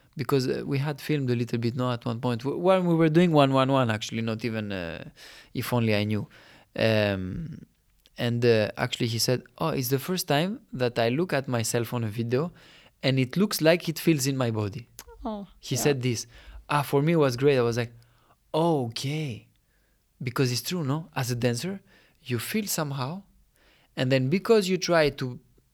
because uh, we had filmed a little bit no at one point w- when we were doing one one one, actually, not even uh, if only I knew um, and uh, actually he said, "Oh, it's the first time that I look at myself on a video, and it looks like it feels in my body." Oh, he yeah. said this, Ah, uh, for me it was great, I was like, oh, okay, because it's true, no, as a dancer you feel somehow and then because you try to